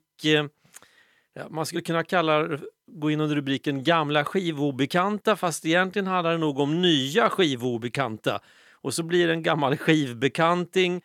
Eh, man skulle kunna kalla, gå in under rubriken Gamla skivobekanta fast egentligen handlar det nog om nya skivobekanta. Och så blir det en gammal skivbekanting